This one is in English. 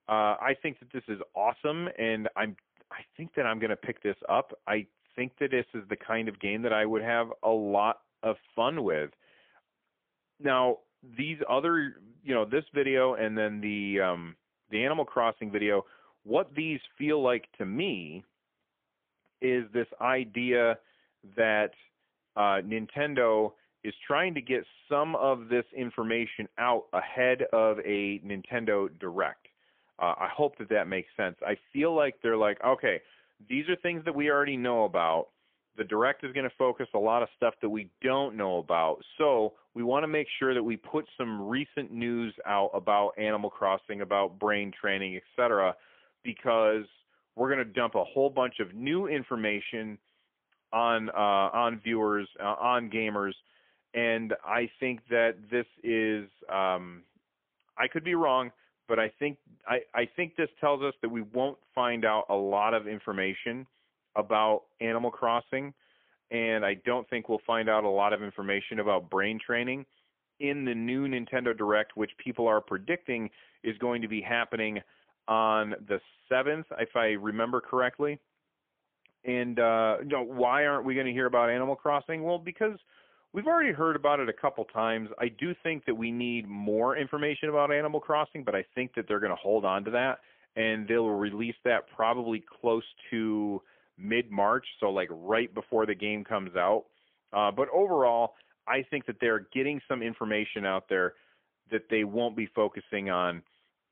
uh, I think that this is awesome, and I'm, I think that I'm going to pick this up. I think that this is the kind of game that I would have a lot of fun with. Now, these other, you know, this video and then the, um, the Animal Crossing video, what these feel like to me is this idea that uh, Nintendo is trying to get some of this information out ahead of a Nintendo Direct. Uh, I hope that that makes sense. I feel like they're like, okay, these are things that we already know about. The direct is going to focus a lot of stuff that we don't know about, so we want to make sure that we put some recent news out about Animal Crossing, about brain training, etc., because we're going to dump a whole bunch of new information on uh, on viewers, uh, on gamers, and I think that this is. Um, I could be wrong. But I think I, I think this tells us that we won't find out a lot of information about animal crossing and I don't think we'll find out a lot of information about brain training in the new Nintendo Direct which people are predicting is going to be happening on the seventh, if I remember correctly. and uh you know, why aren't we going to hear about animal crossing? Well because, we've already heard about it a couple times i do think that we need more information about animal crossing but i think that they're going to hold on to that and they'll release that probably close to mid-march so like right before the game comes out uh, but overall i think that they're getting some information out there that they won't be focusing on